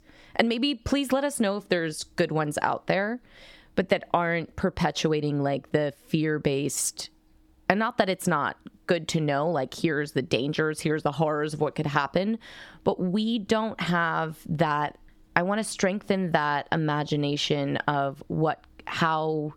and maybe please let us know if there's good ones out there but that aren't perpetuating like the fear based and not that it's not good to know like here's the dangers here's the horrors of what could happen but we don't have that i want to strengthen that imagination of what how